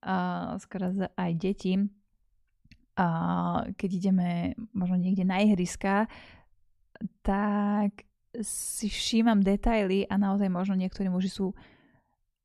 Skoro aj deti. Uh, keď ideme možno niekde na ihriska, tak si všímam detaily a naozaj možno niektorí muži sú